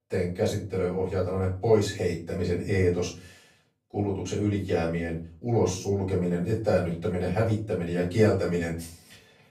käsittely ohjaa tällainen poisheittämisen eetos, kulutuksen ylijäämien, ulos sulkeminen, etäännyttäminen, hävittäminen ja kieltäminen.